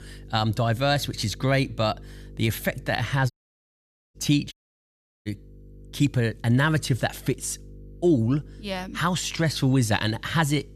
um, diverse which is great but the effect that it has teach keep a, a narrative that fits all yeah how stressful is that and has it